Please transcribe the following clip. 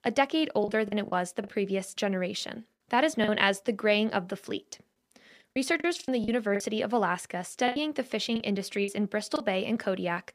a decade older than it was the previous generation. That is known as the graying of the fleet. Researchers from the University of Alaska studying the fishing industries in Bristol Bay and Kodiak